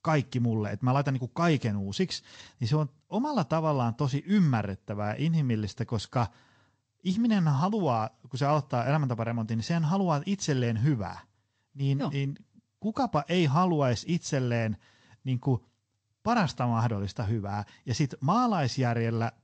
kaikki mulle, että mä laitan niin kuin kaiken uusiksi, niin se on omalla tavallaan tosi ymmärrettävää ja inhimillistä, koska ihminen haluaa, kun se aloittaa elämäntaparemontin, niin sehän haluaa itselleen hyvää, niin, niin kukapa ei haluaisi itselleen niin kuin Parasta mahdollista hyvää. Ja sitten maalaisjärjellä